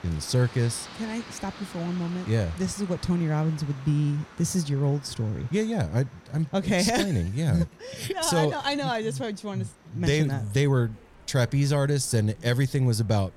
in the circus. Can I stop you for one moment? Yeah, this is what Tony Robbins would be. This is your old story. Yeah, yeah. I, I'm okay. Explaining. Yeah. no, so I know. I, know. I just, just want to they, mention that they were trapeze artists, and everything was about